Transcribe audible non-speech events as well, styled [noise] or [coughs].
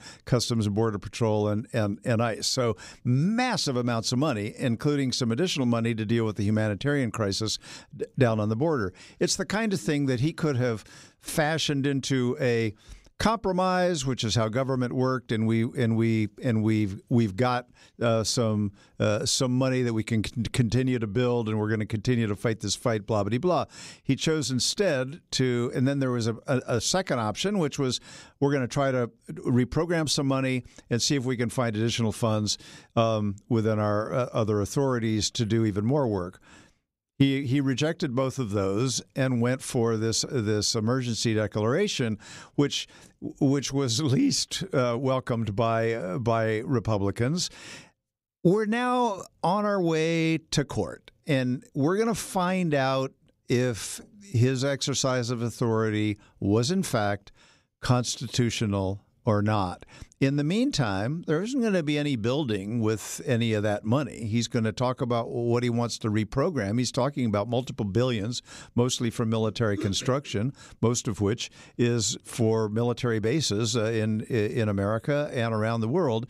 customs and border patrol and, and and ice so massive amounts of money including some additional money to deal with the humanitarian crisis d- down on the border it's the kind of thing that he could have fashioned into a Compromise, which is how government worked, and we and we and we've we've got uh, some uh, some money that we can c- continue to build, and we're going to continue to fight this fight. Blah blah blah. He chose instead to, and then there was a, a, a second option, which was we're going to try to reprogram some money and see if we can find additional funds um, within our uh, other authorities to do even more work. He, he rejected both of those and went for this, this emergency declaration, which, which was least uh, welcomed by, uh, by Republicans. We're now on our way to court, and we're going to find out if his exercise of authority was in fact constitutional. Or not. In the meantime, there isn't going to be any building with any of that money. He's going to talk about what he wants to reprogram. He's talking about multiple billions, mostly for military construction, [coughs] most of which is for military bases uh, in in America and around the world.